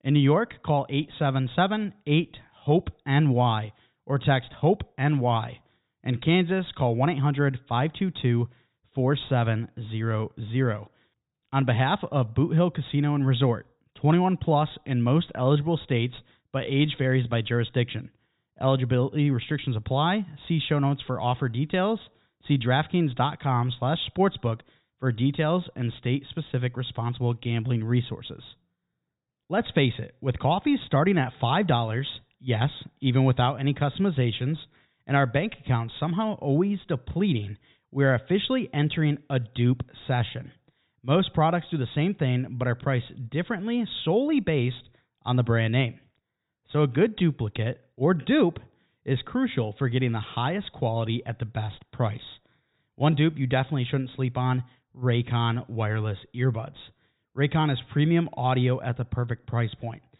in new york call 877-8-hope-n-y or text hope Y and Kansas call 1-800-522-4700 on behalf of Boot Hill Casino and Resort 21 plus in most eligible states but age varies by jurisdiction eligibility restrictions apply see show notes for offer details see draftkings.com/sportsbook for details and state specific responsible gambling resources let's face it with coffees starting at $5 yes even without any customizations and our bank account somehow always depleting, we are officially entering a dupe session. Most products do the same thing, but are priced differently solely based on the brand name. So, a good duplicate or dupe is crucial for getting the highest quality at the best price. One dupe you definitely shouldn't sleep on Raycon Wireless Earbuds. Raycon is premium audio at the perfect price point,